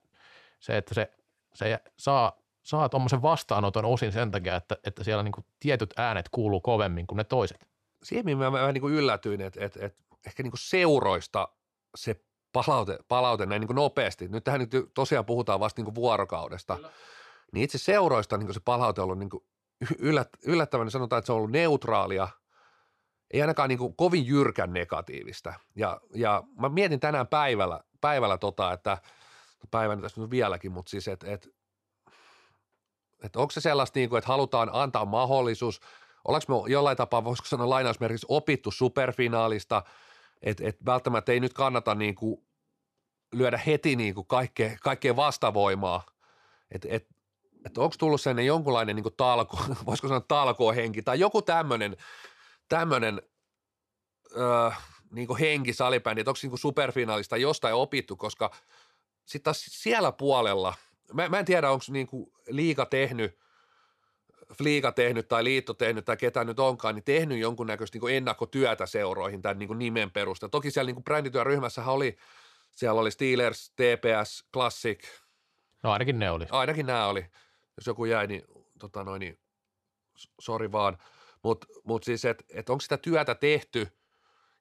se, että se, se saa, saa tuommoisen vastaanoton osin sen takia, että, että siellä niinku tietyt äänet kuuluu kovemmin kuin ne toiset. Siihen mä vähän niin yllätyin, että, että, että ehkä niin seuroista se palaute, palaute näin niinku nopeasti. Nyt tähän niin, tosiaan puhutaan vasta niin vuorokaudesta. Kyllä. Niin itse seuroista niin kuin se palaute on yllättävän sanotaan, että se on ollut neutraalia, ei ainakaan niin kuin kovin jyrkän negatiivista. Ja, ja, mä mietin tänään päivällä, päivällä tota, että päivänä tässä vieläkin, mutta siis että et, et onko se sellaista, niin kuin, että halutaan antaa mahdollisuus, ollaanko me jollain tapaa, voisiko sanoa lainausmerkissä, opittu superfinaalista, että, että välttämättä ei nyt kannata niin kuin lyödä heti niin kuin kaikkeen, kaikkeen, vastavoimaa, että, että että onko tullut sinne jonkunlainen niin kuin talko, voisiko sanoa talkohenki tai joku tämmöinen niin kuin henki salipäin, että onko niin superfinaalista jostain opittu, koska sitten taas siellä puolella, mä, mä en tiedä onko niin liika tehnyt, Fliika tehnyt tai liitto tehnyt tai ketä nyt onkaan, niin tehnyt jonkunnäköistä niin ennakko työtä seuroihin tämän niin kuin nimen perusta. Toki siellä niin oli, siellä oli Steelers, TPS, Classic. No ainakin ne oli. Ainakin nämä oli. Jos joku jäi, niin, tota noin, niin, sorry vaan. Mutta mut siis, että et onko sitä työtä tehty,